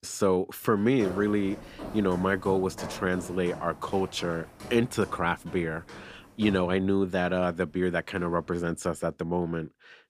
so for me really you know my goal was to translate our culture into craft beer, you know, I knew that uh, the beer that kind of represents us at the moment,